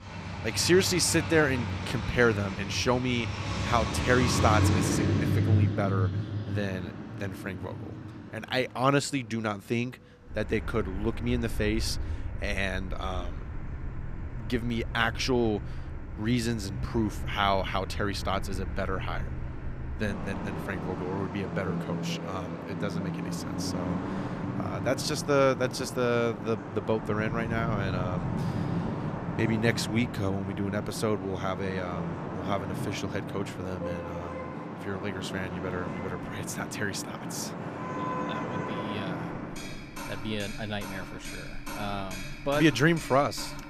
Like seriously, sit there and compare them and show me how Terry Stotts is significantly better than than Frank Vogel. And I honestly do not think that they could look me in the face and um, give me actual reasons and proof how how Terry Stotts is a better hire than than, than Frank Vogel or would be a better coach. Um, it doesn't make any sense. So uh, that's just the that's just the the the boat they're in right now. And um, Maybe next week when we do an episode we'll have a um, we'll have an official head coach for them and um, if you're a Lakers fan, you better you better pray it's not Terry Stotts. Yeah, that would be uh, that'd be a, a nightmare for sure. Um, but it'd be a dream for us.